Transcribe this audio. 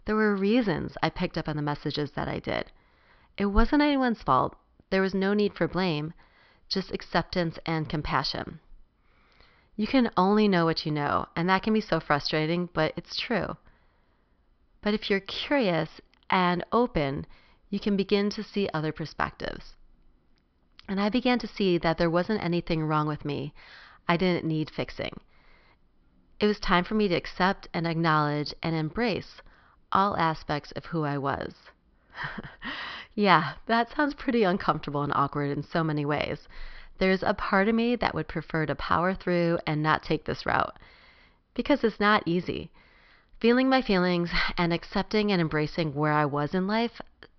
There were reasons I picked up on the messages that I did. It wasn't anyone's fault, there was no need for blame, just acceptance and compassion. You can only know what you know, and that can be so frustrating, but it's true. But if you're curious and open, you can begin to see other perspectives. And I began to see that there wasn't anything wrong with me. I didn't need fixing. It was time for me to accept and acknowledge and embrace all aspects of who I was. yeah, that sounds pretty uncomfortable and awkward in so many ways. There's a part of me that would prefer to power through and not take this route, because it's not easy. Feeling my feelings and accepting and embracing where I was in life